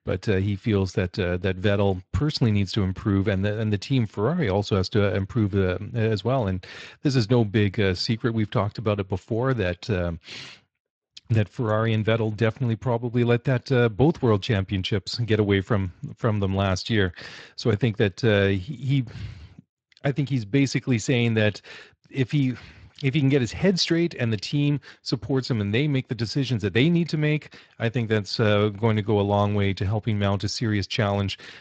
But uh, he feels that uh, that Vettel personally needs to improve, and the, and the team Ferrari also has to improve uh, as well. And this is no big uh, secret; we've talked about it before that uh, that Ferrari and Vettel definitely probably let that uh, both world championships get away from from them last year. So I think that uh, he, I think he's basically saying that if he if he can get his head straight and the team supports him and they make the decisions that they need to make i think that's uh, going to go a long way to helping mount a serious challenge